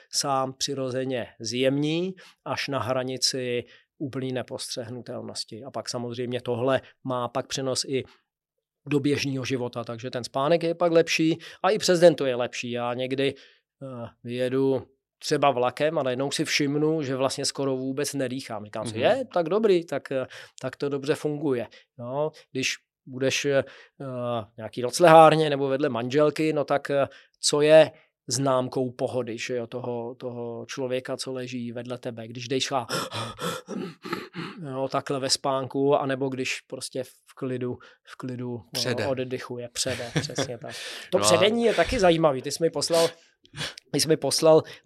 sám přirozeně zjemní, až na hranici úplný nepostřehnutelnosti. A pak samozřejmě tohle má pak přenos i do běžního života, takže ten spánek je pak lepší. A i přes den to je lepší. Já někdy uh, jedu třeba vlakem a najednou si všimnu, že vlastně skoro vůbec nedýchám. Říkám mm-hmm. si, je, tak dobrý, tak, tak, to dobře funguje. No, když budeš uh, nějaký noclehárně nebo vedle manželky, no tak co je známkou pohody, že jo, toho, toho člověka, co leží vedle tebe, když dejška, mm-hmm. no, takhle ve spánku, anebo když prostě v klidu, v klidu přede. no, přede, přesně tak. To no. předení je taky zajímavý. ty jsi mi poslal my mi poslal